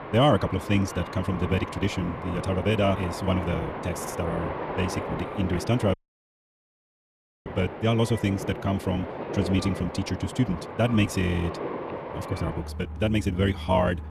There are a couple of things that come from the Vedic tradition. The Atharva Veda is one of the texts that are basic for the Hinduist Tantra, but there are lots of things that come from transmitting from teacher to student. That makes it, of course there are books, but that makes it very hard